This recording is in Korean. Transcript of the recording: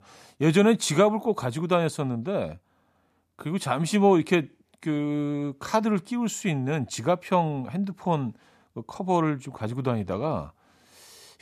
예전에 지갑을 꼭 가지고 다녔었는데, 그리고 잠시 뭐 이렇게 그 카드를 끼울 수 있는 지갑형 핸드폰 커버를 좀 가지고 다니다가